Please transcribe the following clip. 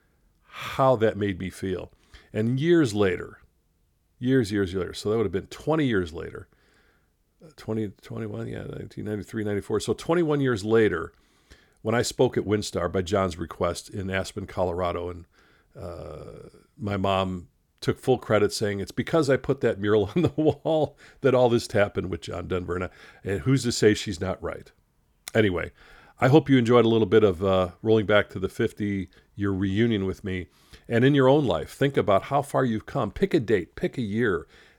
how that made me feel and years later years years, years later so that would have been 20 years later 2021 20, yeah 1993-94 so 21 years later when i spoke at winstar by john's request in aspen colorado and uh, my mom took full credit saying it's because i put that mural on the wall that all this happened with john Dunverna. And, and who's to say she's not right Anyway, I hope you enjoyed a little bit of uh, rolling back to the 50 year reunion with me. And in your own life, think about how far you've come. Pick a date, pick a year,